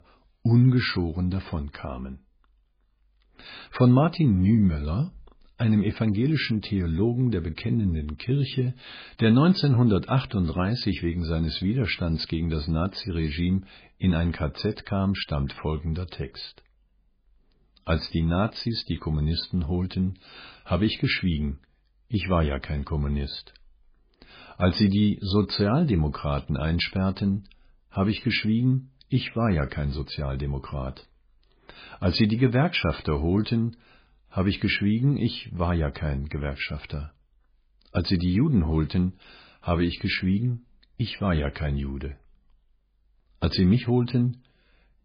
ungeschoren davonkamen. Von Martin Nümöller, einem evangelischen Theologen der bekennenden Kirche, der 1938 wegen seines Widerstands gegen das Naziregime in ein KZ kam, stammt folgender Text: Als die Nazis die Kommunisten holten, habe ich geschwiegen, ich war ja kein Kommunist. Als sie die Sozialdemokraten einsperrten, habe ich geschwiegen, ich war ja kein Sozialdemokrat. Als sie die Gewerkschafter holten, habe ich geschwiegen, ich war ja kein Gewerkschafter. Als sie die Juden holten, habe ich geschwiegen, ich war ja kein Jude. Als sie mich holten,